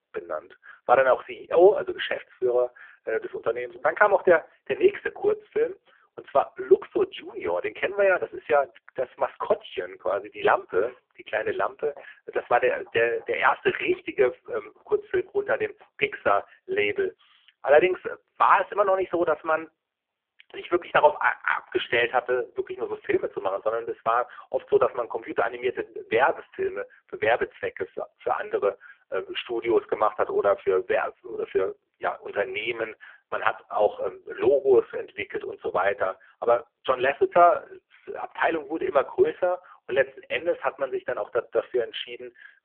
War dann auch CEO, also Geschäftsführer äh, des Unternehmens. Und dann kam auch der, der nächste Kurzfilm. Und zwar Luxor Junior, den kennen wir ja, das ist ja das Maskottchen quasi, die Lampe, die kleine Lampe, das war der, der, der erste richtige ähm, Kurzfilm unter dem Pixar-Label. Allerdings war es immer noch nicht so, dass man sich wirklich darauf a- abgestellt hatte, wirklich nur so Filme zu machen, sondern es war oft so, dass man computeranimierte Werbefilme für Werbezwecke, für, für andere ähm, Studios gemacht hat oder für wer- oder für. Ja, Unternehmen, man hat auch ähm, Logos entwickelt und so weiter. Aber John Lasseter Abteilung wurde immer größer und letzten Endes hat man sich dann auch da- dafür entschieden,